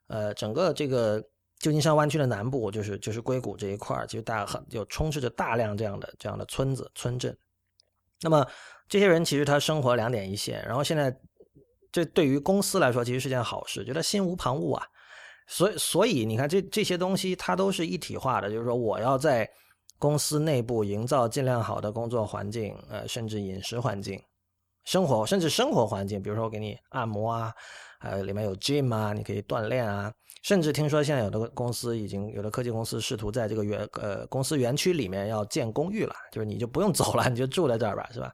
。呃，整个这个旧金山湾区的南部，就是就是硅谷这一块其实大很就充斥着大量这样的这样的村子村镇。那么这些人其实他生活两点一线，然后现在这对于公司来说其实是件好事，觉得心无旁骛啊。所以，所以你看这，这这些东西它都是一体化的，就是说，我要在公司内部营造尽量好的工作环境，呃，甚至饮食环境、生活甚至生活环境，比如说我给你按摩啊，呃，里面有 gym 啊，你可以锻炼啊，甚至听说现在有的公司已经有的科技公司试图在这个园呃公司园区里面要建公寓了，就是你就不用走了，你就住在这儿吧，是吧